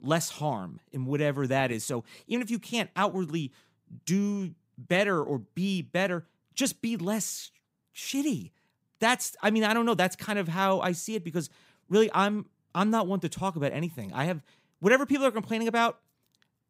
less harm in whatever that is so even if you can't outwardly do better or be better just be less shitty that's i mean i don't know that's kind of how i see it because really i'm i'm not one to talk about anything i have whatever people are complaining about